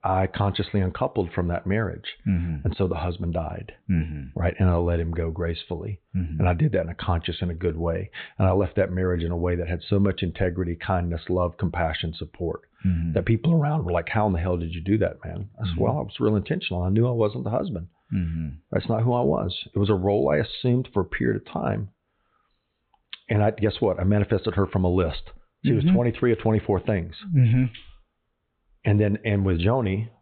I consciously uncoupled from that marriage. Mm-hmm. And so the husband died. Mm-hmm. Right. And I let him go gracefully. Mm-hmm. And I did that in a conscious and a good way. And I left that marriage in a way that had so much integrity, kindness, love, compassion, support. Mm-hmm. That people around were like, "How in the hell did you do that, man?" I mm-hmm. said, "Well, I was real intentional. I knew I wasn't the husband. Mm-hmm. That's right? not who I was. It was a role I assumed for a period of time. And I guess what I manifested her from a list. She mm-hmm. was twenty three or twenty four things. Mm-hmm. And then, and with Joni,